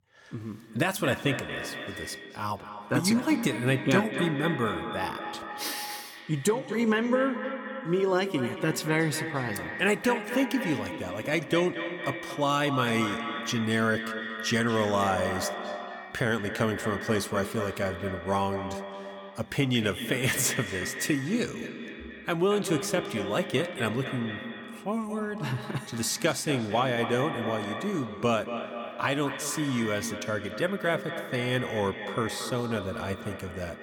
That's what I think of this with this album. But you a, liked it, and I yeah. don't remember that. You don't remember? Me liking it, that's very surprising. And I don't think of you like that. Like, I don't apply my generic, generalized, apparently coming from a place where I feel like I've been wronged opinion of fans of this to you. I'm willing to accept you like it, and I'm looking forward to discussing why I don't and why you do, but I don't see you as the target demographic, fan, or persona that I think of that